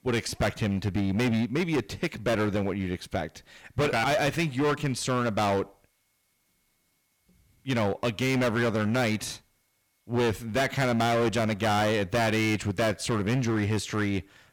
Would expect him to be maybe maybe a tick better than what you'd expect, but okay. I, I think your concern about you know a game every other night with that kind of mileage on a guy at that age with that sort of injury history